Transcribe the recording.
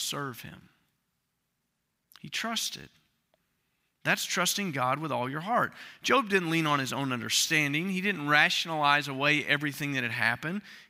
serve him. He trusted. That's trusting God with all your heart. Job didn't lean on his own understanding. He didn't rationalize away everything that had happened.